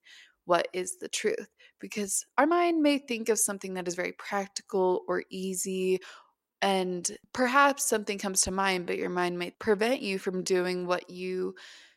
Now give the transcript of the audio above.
What is the truth? Because our mind may think of something that is very practical or easy, and perhaps something comes to mind, but your mind may prevent you from doing what you